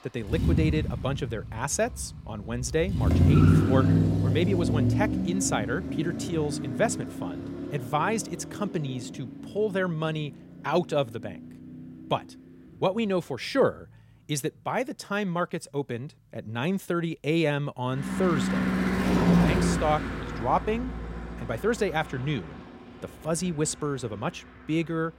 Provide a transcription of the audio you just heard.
that they liquidated a bunch of their assets on wednesday march 8th or, or maybe it was when tech insider peter thiel's investment fund advised its companies to pull their money out of the bank but what we know for sure is that by the time markets opened at 9.30 a.m on thursday the bank's stock was dropping and by thursday afternoon the fuzzy whispers of a much bigger